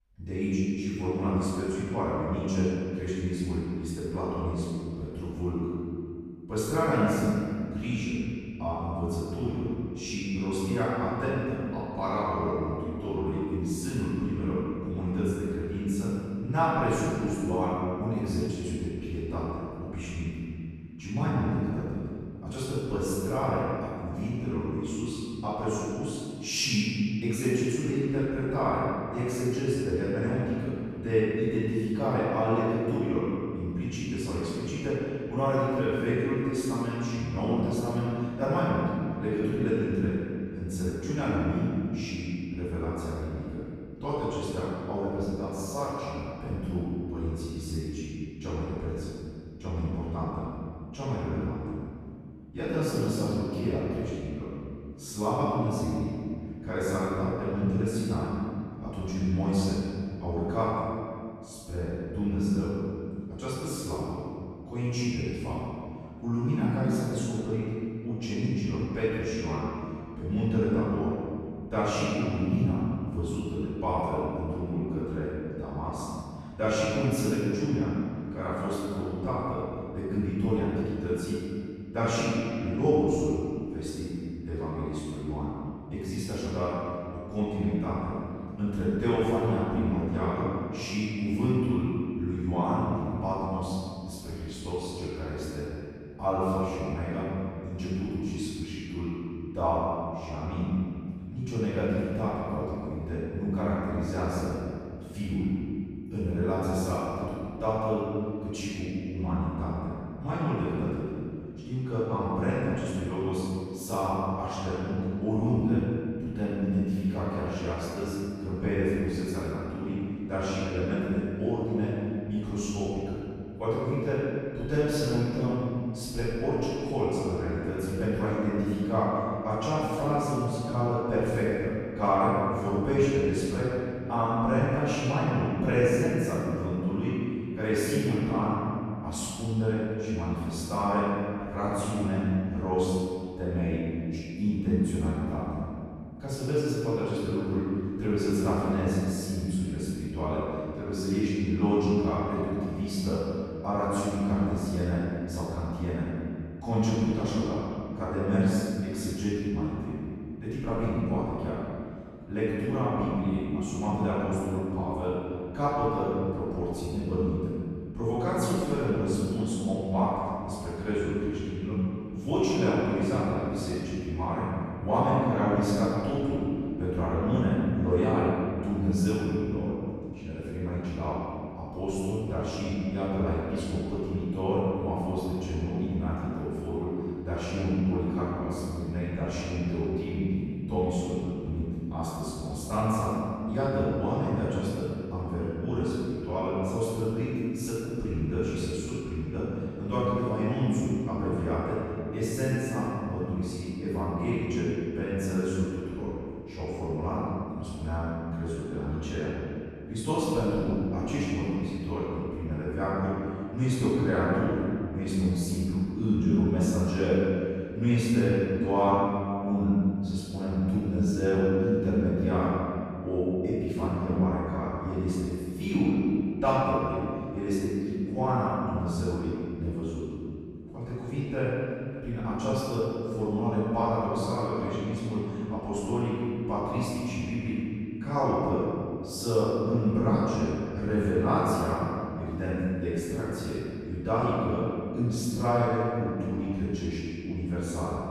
De aici și formula disprețuitoare a lui Nice: Creștinismul este platonism pentru vulg. Păstrarea, însă, cu grijă, a învățăturilor și rostirea atentă a parabolor mântuitorului în sânul primelor comunități de credință n-a presupus doar un exercițiu de pietate obișnuită, ci mai mult decât atât. Această păstrare a cuvintelor lui Isus a presupus și exercițiul de interpretare, de exegeză, de hermeneutică, de identificare a legăturilor implicite sau explicite, bunoare dintre Vechiul Testament și Noul Testament, dar mai mult, legăturile dintre înțelepciunea lumii și revelația biblică. Toate acestea au reprezentat sarcina pentru părinții bisericii cea mai de preț, cea mai importantă, cea mai relevantă. Iată însă mesajul cheie al creștinilor. Slava Dumnezeirii, care s-a arătat pe muntele Sinai, atunci când Moise a urcat spre Dumnezeu, această slavă coincide, de fapt, cu lumina care s-a descoperit ucenicilor Petru și Ioan pe muntele Tabor, dar și cu lumina văzută de Pavel în drumul către Damasc, dar și cu înțelepciunea care a fost căutată de gânditorii antichității, dar și cu logosul vestit de Evanghelistul Ioan. Există, așadar, o continuitate între teofania primordială și cuvântul lui Ioan din Patmos despre Hristos, cel care este Alfa și Omega, începutul și sfârșitul, da și amin. Nicio negativitate, cu alte cuvinte, nu caracterizează Fiul în relația sa atât cu Tatăl cât și cu umanitatea. Mai mult decât atât, știm că amprenta acestui logos s-a așternut oriunde, putem identifica chiar și astăzi crâmpe de frumusețe ale naturii dar și elemente de ordine microscopică. Cu alte cuvinte, putem să ne uităm spre orice colț al realității pentru a identifica acea frază muzicală perfectă, care vorbește despre amprenta și mai mult prezența cuvântului, care e simultan ascundere și manifestare, rațiune, rost, temei și intenționalitate. Ca să vezi însă toate aceste lucruri, trebuie să-ți rafinezi simțurile spirituale, trebuie să ieși din logica reductivistă a rațiunii carteziene sau cantiene. Conceput așadar, ca demers exegetic mai întâi, de tip rabinic poate chiar, lectura Bibliei asumată de Apostolul Pavel capătă proporții nebănuite. Provocat să ofere un răspuns compact despre crezul creștinilor, vocile autorizate ale bisericii primare Oameni care au riscat totul pentru a rămâne loiali Dumnezeului lor, și ne referim aici la apostoli, dar și, iată, la episcop pătimitori, cum a fost, de ce nu, Ignatie Teoforul, dar și un policarp al Smirnei, dar și un teotim din Tomisul numit astăzi Constanța. Iată, oameni de această anvergură spirituală s-au străduit să cuprindă și să surprindă în doar câteva enunțuri abreviate esența mărturisirii evanghelice pe înțelesul tuturor și au formulat, cum spuneam, crezul de la Nicea. Hristos pentru acești mărturisitori din primele veacuri nu este o creatură, nu este un simplu înger, un mesager, nu este doar un, să spunem, Dumnezeu intermediar, o epifanie oarecare. El este fiul tatălui, el este icoana Dumnezeului nevăzut. Cu alte cuvinte, prin această formulare paradoxală, creștinismul apostolic, patristic și biblic caută să îmbrace revelația, evident de extracție iudaică, în straele culturii grecești universale.